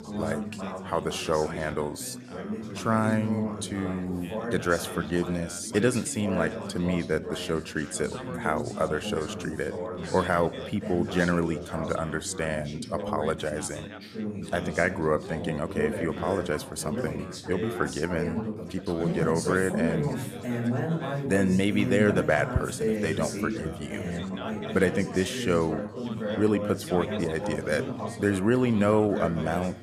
like how the show handles trying to address forgiveness. It doesn't seem like to me that the show treats it how other shows treat it, or how people generally come to understand apologizing. I think I grew up thinking, okay, if you apologize for something, you'll be forgiven. People will get over it, and then maybe they're the bad person if they don't forgive you but i think this show really puts forth the idea that there's really no amount